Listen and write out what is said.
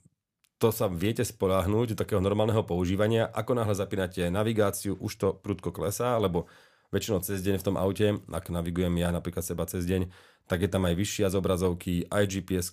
to sa viete spoláhnuť takého normálneho používania. Ako náhle zapínate navigáciu, už to prudko klesá, lebo väčšinou cez deň v tom aute, ak navigujem ja napríklad seba cez deň, tak je tam aj vyššia z obrazovky, aj gps